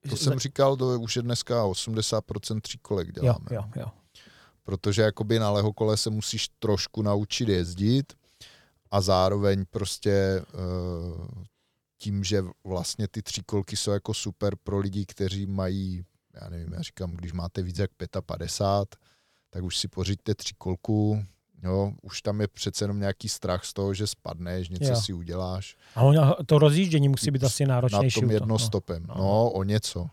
To jsem Z- říkal, to je už dneska 80% tříkolek děláme. Jo, jo. jo. Protože jakoby na lehokole se musíš trošku naučit jezdit a zároveň prostě... Uh, tím, že vlastně ty tříkolky jsou jako super pro lidi, kteří mají, já nevím, já říkám, když máte víc jak 55, tak už si pořiďte tříkolku. Už tam je přece jenom nějaký strach z toho, že spadneš, něco jo. si uděláš. A to rozjíždění ty, musí být asi náročnější. Tom tom, no. no, o něco.